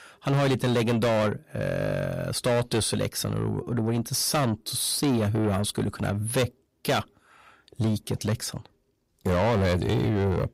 han har ju en liten legendar eh, status för Leksand och det vore intressant att se hur han skulle kunna väcka liket Leksand. Ja, nej, det är ju